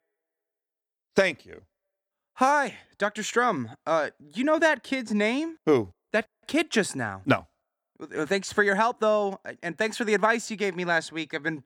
thank you hi dr strum uh you know that kid's name who that kid just now no well, thanks for your help though and thanks for the advice you gave me last week i've been